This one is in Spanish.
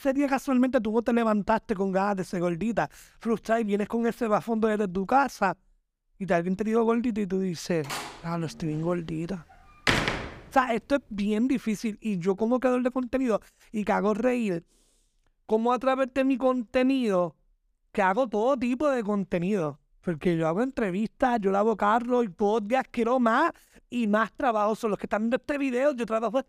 día casualmente tú no te levantaste con ganas ah, de ser gordita, frustrada, y vienes con ese basfondo de tu casa, y te alguien te dijo gordita, y tú dices, ah, no estoy bien gordita. O sea, esto es bien difícil. Y yo, como creador de contenido y que hago reír, como a través de mi contenido, que hago todo tipo de contenido. Porque yo hago entrevistas, yo lavo carro y todos días quiero más y más trabajo. Son los que están viendo este video, yo trabajo